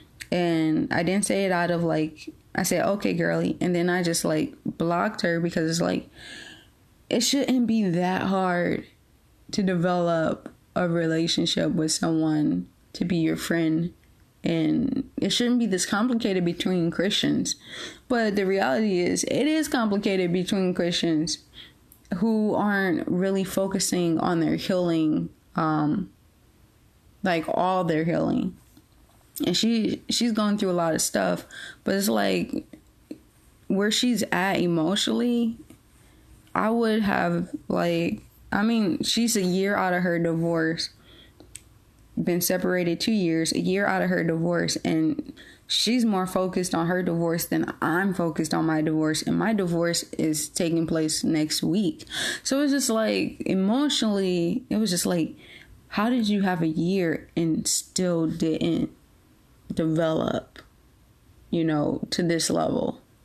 and I didn't say it out of like I said okay girlie and then I just like blocked her because it's like it shouldn't be that hard to develop a relationship with someone to be your friend, and it shouldn't be this complicated between Christians. But the reality is, it is complicated between Christians who aren't really focusing on their healing, um, like all their healing. And she she's going through a lot of stuff, but it's like where she's at emotionally. I would have like I mean she's a year out of her divorce been separated 2 years a year out of her divorce and she's more focused on her divorce than I'm focused on my divorce and my divorce is taking place next week so it's just like emotionally it was just like how did you have a year and still didn't develop you know to this level